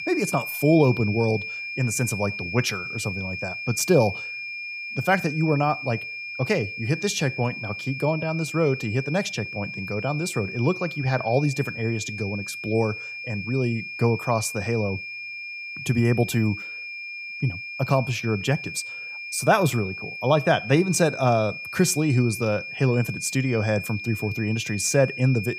maybe it's not full open world in the sense of like the witcher or something like that but still the fact that you were not like okay you hit this checkpoint now keep going down this road to hit the next checkpoint then go down this road it looked like you had all these different areas to go and explore and really go across the halo to be able to you know accomplish your objectives. So that was really cool. I like that. They even said uh, Chris Lee, who is the Halo Infinite studio head from 343 Industries, said in the vi-